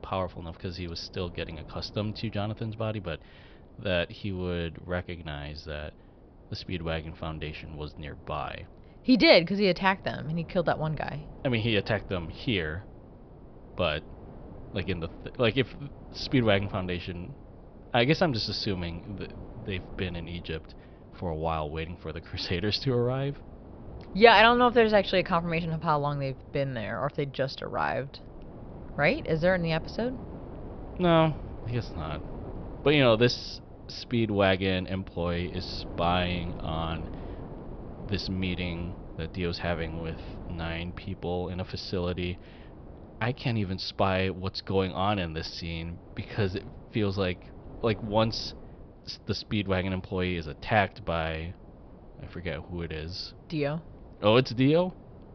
powerful enough because he was still getting accustomed to Jonathan's body, but that he would recognize that the Speedwagon Foundation was nearby. He did because he attacked them and he killed that one guy. I mean, he attacked them here, but like in the th- like, if Speedwagon Foundation, I guess I'm just assuming that they've been in Egypt for a while, waiting for the Crusaders to arrive. Yeah, I don't know if there's actually a confirmation of how long they've been there or if they just arrived. Right? Is there in the episode? No, I guess not. But you know, this Speedwagon employee is spying on this meeting. That dio's having with nine people in a facility i can't even spy what's going on in this scene because it feels like like once the speedwagon employee is attacked by i forget who it is dio oh it's dio